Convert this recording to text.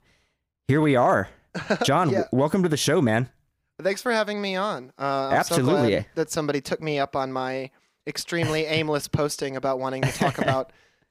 here we are. John, yeah. w- welcome to the show, man. Thanks for having me on. Uh, Absolutely, I'm so glad that somebody took me up on my extremely aimless posting about wanting to talk about.